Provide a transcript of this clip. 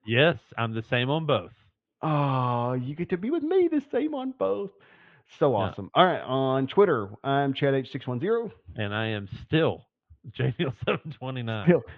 yes i'm the same on both oh you get to be with me the same on both so awesome no. all right on twitter i'm chad 610 and i am still J Neil seven twenty nine. Still,